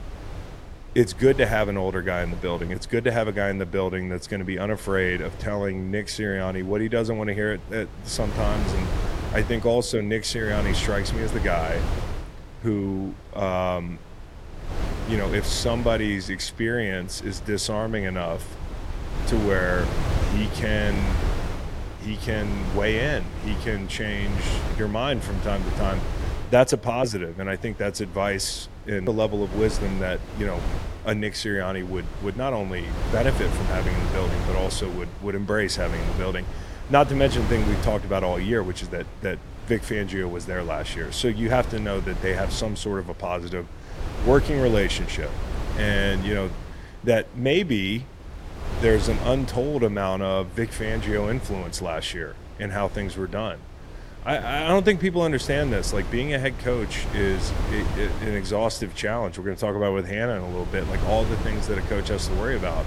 it's good to have an older guy in the building. It's good to have a guy in the building that's going to be unafraid of telling Nick Sirianni what he doesn't want to hear. It, it, sometimes, and I think also Nick Sirianni strikes me as the guy who, um, you know, if somebody's experience is disarming enough to where he can he can weigh in, he can change your mind from time to time that's a positive and i think that's advice and the level of wisdom that you know a nick Sirianni would would not only benefit from having in the building but also would, would embrace having in the building not to mention thing we've talked about all year which is that that vic fangio was there last year so you have to know that they have some sort of a positive working relationship and you know that maybe there's an untold amount of vic fangio influence last year in how things were done I don't think people understand this like being a head coach is an exhaustive challenge. We're going to talk about it with Hannah in a little bit like all the things that a coach has to worry